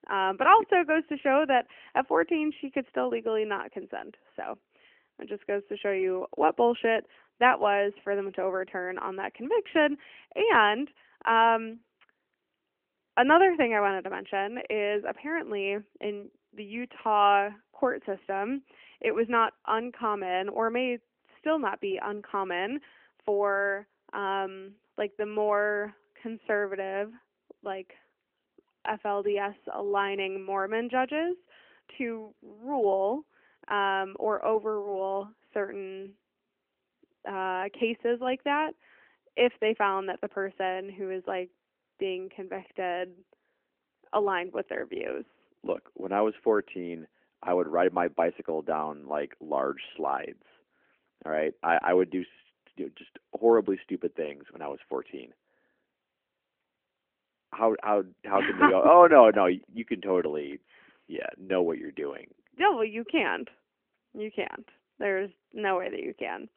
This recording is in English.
but also goes to show that at 14, she could still legally not consent. So, it just goes to show you what bullshit that was for them to overturn on that conviction. And um, another thing I wanted to mention is apparently in the Utah court system, it was not uncommon or may. Still, not be uncommon for, um, like the more conservative, like FLDS aligning Mormon judges to rule, um, or overrule certain uh cases like that if they found that the person who is like being convicted aligned with their views. Look, when I was 14, I would ride my bicycle down like large slides. All right, I, I would do st- st- just horribly stupid things when I was fourteen. How how how can they go? Oh no no you can totally, yeah know what you're doing. No, you can't, you can't. There's no way that you can.